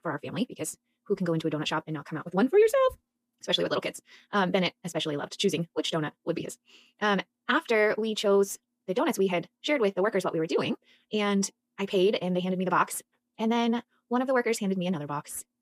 for our family, because who can go into a donut shop and not come out with one for yourself, especially with little kids? Um, Bennett especially loved choosing which donut would be his. Um, after we chose the donuts, we had shared with the workers what we were doing. And I paid, and they handed me the box. And then one of the workers handed me another box